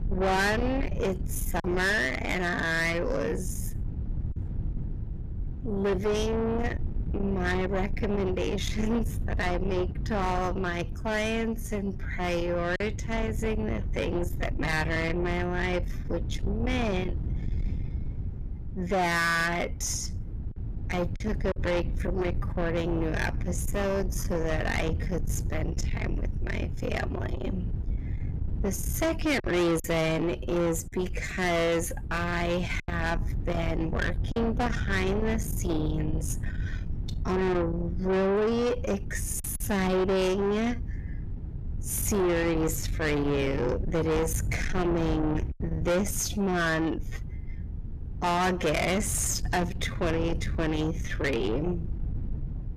One, it's summer and I was living my recommendations that I make to all of my clients and prioritizing the things that matter in my life, which meant that I took a break from recording new episodes so that I could spend time with my family. The second reason is because I have been working behind the scenes on a really exciting, Series for you that is coming this month, August of 2023.